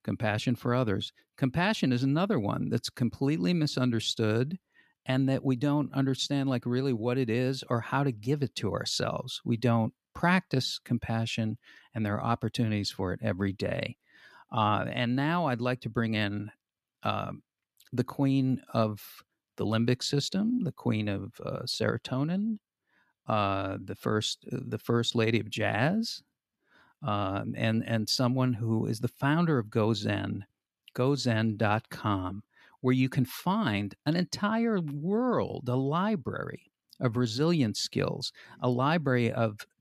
compassion for others. Compassion is another one that's completely misunderstood, and that we don't understand, like, really what it is or how to give it to ourselves. We don't practice compassion, and there are opportunities for it every day. Uh, and now I'd like to bring in uh, the queen of the limbic system, the queen of uh, serotonin, uh, the first uh, the first lady of jazz, uh, and, and someone who is the founder of Gozen, gozen.com, where you can find an entire world, a library of resilience skills, a library of